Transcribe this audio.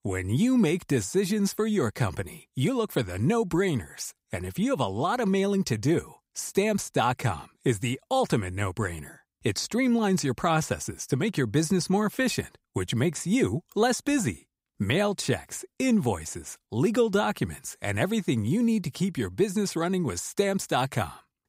When you make decisions for your company, you look for the no brainers. And if you have a lot of mailing to do, Stamps.com is the ultimate no brainer. It streamlines your processes to make your business more efficient, which makes you less busy. Mail checks, invoices, legal documents, and everything you need to keep your business running with Stamps.com